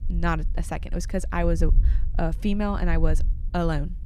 not a second. It was because I was a, a female and I was alone.